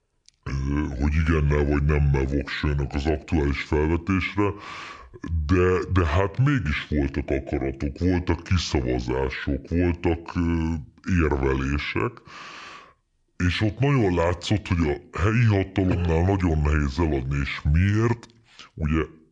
hogy igennel vagy nem bevoksoljanak az aktuális felvetésre, de de hát mégis voltak akaratok, voltak kiszavazások, voltak ö, érvelések, és ott nagyon látszott, hogy a helyi hatalomnál nagyon nehéz eladni, és miért, ugye